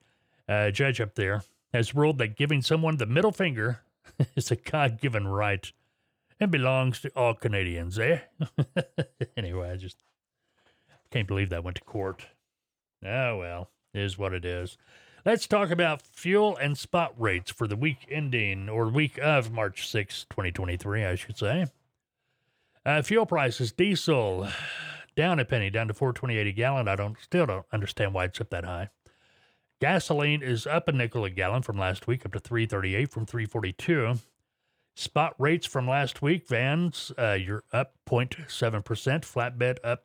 uh, a judge up there, has ruled that giving someone the middle finger is a God-given right and belongs to all Canadians, eh? anyway, I just can't believe that went to court. Oh, well, it is what it is. Let's talk about fuel and spot rates for the week ending or week of March 6, 2023, I should say. Uh, fuel prices, diesel down a penny, down to 428 a gallon. I don't, still don't understand why it's up that high. Gasoline is up a nickel a gallon from last week, up to 338 from 342 Spot rates from last week, vans, uh, you're up 0.7%, flatbed up